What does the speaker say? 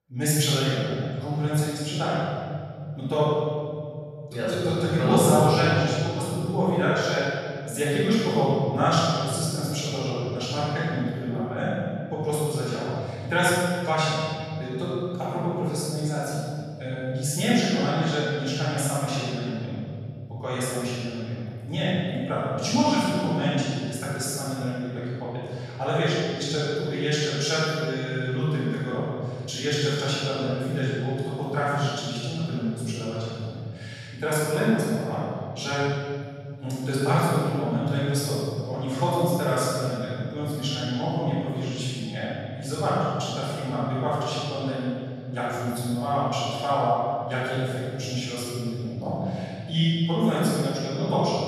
my sprzedajemy, konkurencja nie sprzedaje. No to, to, Jasne. To, to, to nie było założenie, że się po prostu było widać, że z jakiegoś powodu nasz ekosystem sprzedażowy, nasz marketing, który mamy, po prostu zadziałał. I teraz właśnie to, a propos profesjonalizacji istnieje przekonanie, że mieszkania same się wynajmują. Pokoje same się wynajmują. Nie, to nieprawda. Być może w tym momencie, kiedy jest takie stanie na rynku i taki popyt, ale wiesz, jeszcze, jeszcze przed y, lutym tego roku, czy jeszcze w czasie pandemii, widać było, kto potrafi rzeczywiście na tym rynku sprzedawać, a kto nie. I teraz kolejna sprawa, że. To jest bardzo dobry moment dla inwestorów, bo oni wchodząc teraz na rynek, kupując mieszkanie, mogą je powierzyć firmie i zobaczyć, czy ta firma była w czasie pandemii, jak funkcjonowała, przetrwała, jakie efekty przynosiła swoim klientom i porównać sobie na przykład, no dobrze,